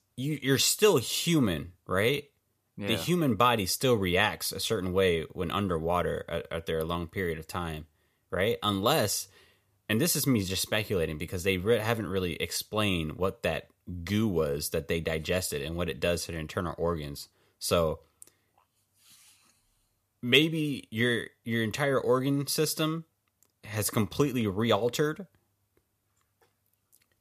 you, you're still human right yeah. the human body still reacts a certain way when underwater at, at their long period of time right unless and this is me just speculating because they re- haven't really explained what that goo was that they digested and what it does to their internal organs so maybe your your entire organ system has completely re-altered,